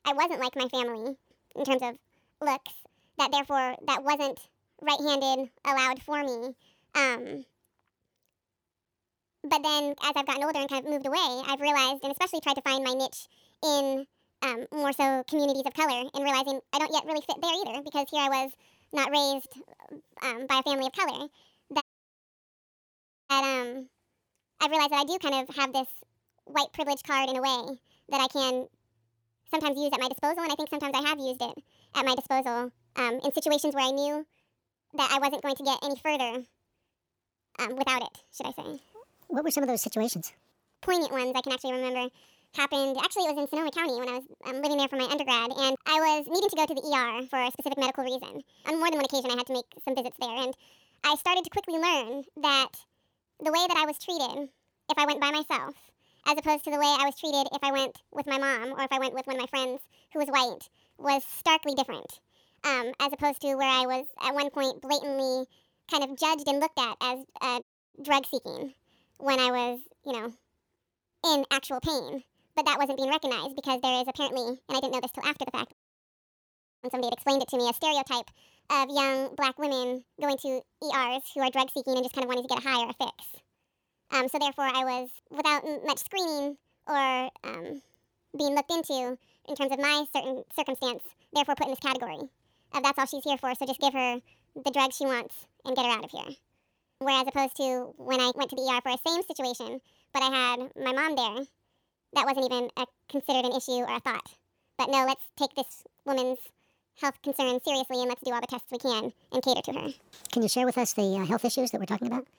i wasn't like my family in terms of looks that therefore that wasn't right-handed allowed for me um, but then as i've gotten older and kind of moved away i've realized and especially tried to find my niche in um, more so, communities of color, and realizing I don't yet really fit there either, because here I was not raised um, by a family of color. That um, I've realized that I do kind of have this white privilege card in a way that I can sometimes use at my disposal. And I think sometimes I have used it at my disposal. Um, in situations where i knew that i wasn't going to get any further um, without it should i say what were some of those situations poignant ones i can actually remember happened actually it was in sonoma county when i was um, living there for my undergrad and i was needing to go to the er for a specific medical reason on more than one occasion i had to make some visits there and I started to quickly learn that the way that I was treated if I went by myself, as opposed to the way I was treated if I went with my mom or if I went with one of my friends who was white, was starkly different. Um, as opposed to where I was at one point blatantly kind of judged and looked at as uh, drug seeking. When I was, you know, in actual pain, but that wasn't being recognized because there is apparently, and I didn't know this till after the fact when somebody had explained it to me, a stereotype of young black women going to ERs who are drug seeking and just kind of wanting to get a high or a fix. Um, so therefore, I was without much screening or, um, being looked into in terms of my certain circumstance therefore put in this category of that's all she's here for so just give her the drugs she wants and get her out of here whereas opposed to when i went to the er for a same situation but i had my mom there that wasn't even a, considered an issue or a thought but no let's take this Woman's health concerns seriously, and let's do all the tests we can and cater to her. Can you share with us the uh, health issues that we're talking about?